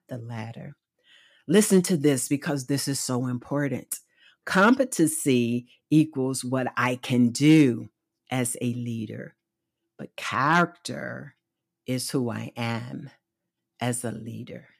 the ladder. Listen to this because this is so important. Competency equals what I can do as a leader, but character is who I am as a leader.